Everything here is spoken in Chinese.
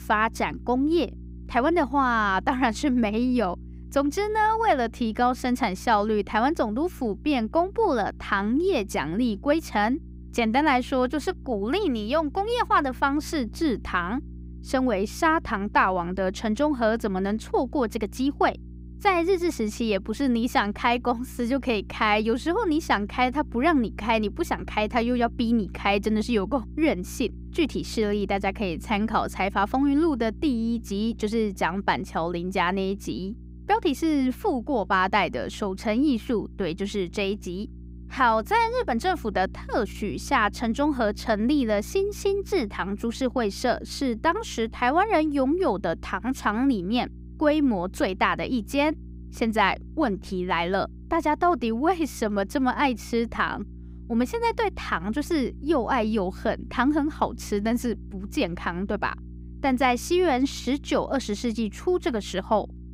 发展工业。台湾的话，当然是没有。总之呢，为了提高生产效率，台湾总督府便公布了糖业奖励规程。简单来说，就是鼓励你用工业化的方式制糖。身为砂糖大王的陈中和，怎么能错过这个机会？在日治时期，也不是你想开公司就可以开。有时候你想开，他不让你开；你不想开，他又要逼你开。真的是有够任性。具体事例，大家可以参考《财阀风云录》的第一集，就是讲板桥林家那一集，标题是“富过八代的守城艺术”。对，就是这一集。好在日本政府的特许下，陈中和成立了新兴制糖株式会社，是当时台湾人拥有的糖厂里面。规模最大的一间。现在问题来了，大家到底为什么这么爱吃糖？我们现在对糖就是又爱又恨，糖很好吃，但是不健康，对吧？但在西元十九二十世纪初这个时候，